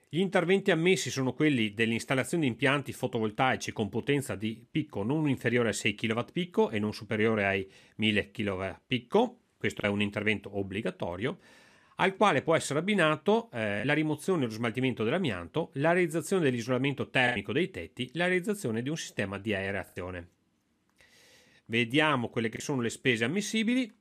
Gli interventi ammessi sono quelli dell'installazione di impianti fotovoltaici con potenza di picco non inferiore ai 6 kW picco e non superiore ai 1000 kW, picco, questo è un intervento obbligatorio, al quale può essere abbinato eh, la rimozione e lo smaltimento dell'amianto, la realizzazione dell'isolamento termico dei tetti, la realizzazione di un sistema di aereazione. Vediamo quelle che sono le spese ammissibili